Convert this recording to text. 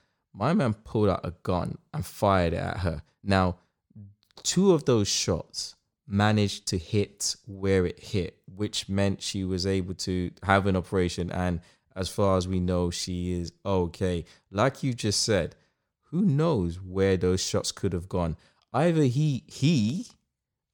my man pulled out a gun and fired it at her. Now, two of those shots managed to hit where it hit, which meant she was able to have an operation and. As far as we know, she is okay. Like you just said, who knows where those shots could have gone? Either he, he,